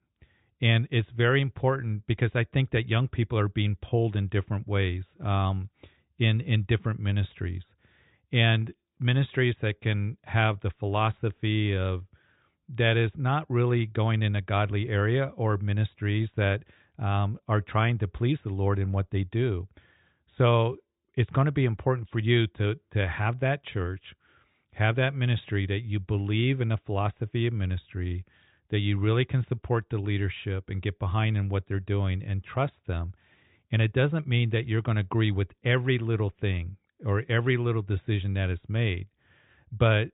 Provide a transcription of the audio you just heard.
and it's very important because I think that young people are being pulled in different ways, um, in in different ministries, and ministries that can have the philosophy of that is not really going in a godly area or ministries that. Um, are trying to please the Lord in what they do. So it's going to be important for you to, to have that church, have that ministry that you believe in the philosophy of ministry, that you really can support the leadership and get behind in what they're doing and trust them. And it doesn't mean that you're going to agree with every little thing or every little decision that is made, but